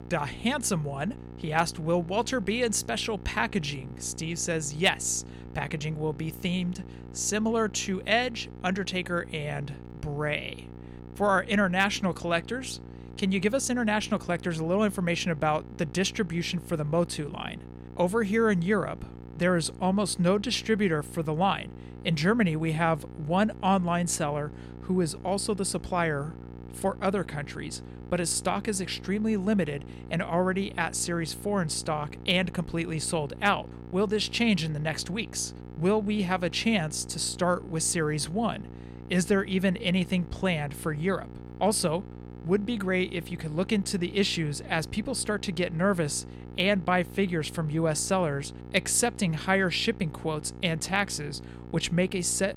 the handsome one. He asked, Will Walter be in special packaging? Steve says, Yes. Packaging will be themed similar to Edge, Undertaker, and Bray. For our international collectors, can you give us international collectors a little information about the distribution for the Motu line? Over here in Europe, there is almost no distributor for the line. In Germany we have one online seller who is also the supplier for other countries, but his stock is extremely limited and already at series 4 in stock and completely sold out. Will this change in the next weeks? Will we have a chance to start with series 1? Is there even anything planned for Europe? Also, would be great if you could look into the issues as people start to get nervous and buy figures from us sellers accepting higher shipping quotes and taxes which make a set